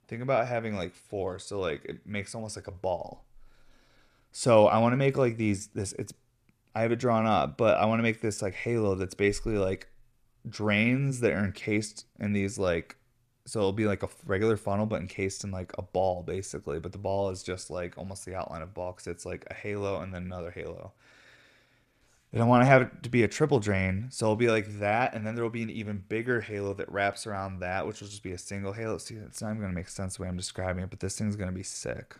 Think about having like four, so like it makes almost like a ball. So I want to make like these. This it's I have it drawn up, but I want to make this like halo that's basically like drains that are encased in these like. So it'll be like a regular funnel, but encased in like a ball, basically. But the ball is just like almost the outline of box. It's like a halo, and then another halo. I don't want to have it to be a triple drain, so it'll be like that, and then there will be an even bigger halo that wraps around that, which will just be a single halo. See, it's not even going to make sense the way I'm describing it, but this thing's going to be sick,